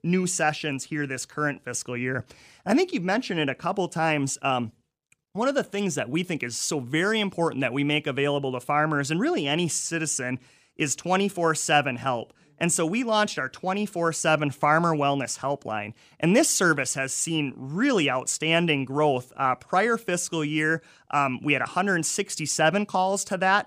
new sessions here this current fiscal year. I think you've mentioned it a couple times. Um, one of the things that we think is so very important that we make available to farmers and really any citizen is 24 7 help. And so we launched our twenty four seven farmer wellness helpline, and this service has seen really outstanding growth. Uh, prior fiscal year, um, we had one hundred and sixty seven calls to that